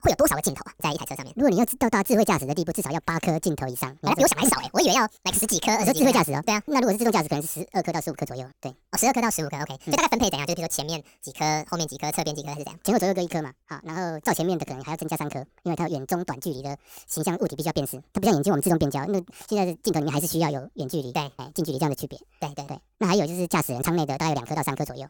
会有多少个镜头啊？在一台车上面？如果你要到大智慧驾驶的地步，至少要八颗镜头以上。本来比我想的还少哎、欸，我以为要 l、like、i 十几颗、二十几颗。智慧驾驶哦，对啊。那如果是自动驾驶，可能是十二颗到十五颗左右，对。哦，十二颗到十五颗，OK，就大概分配怎样？嗯、就是比如说前面几颗、后面几颗、侧边几颗，还是怎样？前后左右各一颗嘛。好、啊，然后照前面的可能还要增加三颗，因为它有远、中、短距离的形象物体必须要辨识，它不像眼睛我们自动变焦，那现在是镜头里面还是需要有远距离对，哎、欸，近距离这样的区别。对对对。那还有就是驾驶人舱内的大概有两颗到三颗左右